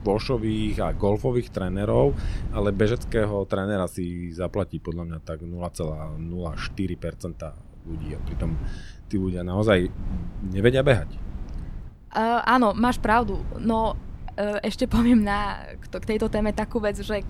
a golfových trénerov, ale bežeckého trénera si zaplatí podľa mňa tak 0,04% ľudí a pritom tí ľudia naozaj nevedia behať. Uh, áno, máš pravdu, no uh, ešte poviem na, k-, k tejto téme takú vec, že